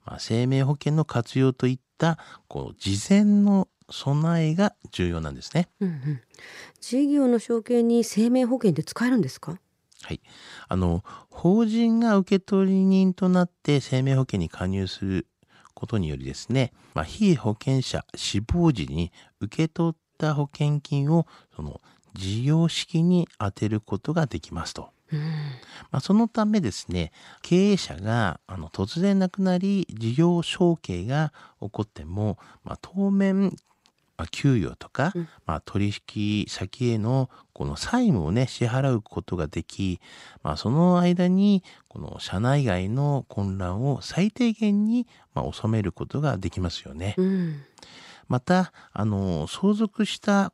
まあ、生命保険の活用といった、この事前の。備えが重要なんですね。うんうん、事業の承継に生命保険で使えるんですか？はい。あの法人が受け取り人となって生命保険に加入することによりですね。まあ、被保険者死亡時に受け取った保険金をその事業式に充てることができますと。うん、まあ、そのためですね。経営者があの突然亡くなり、事業承継が起こっても、まあ当面。まあ、給与とか、うんまあ、取引先への、この債務をね、支払うことができ、まあ、その間に、この社内外の混乱を最低限にまあ収めることができますよね。うん、また、あの、相続した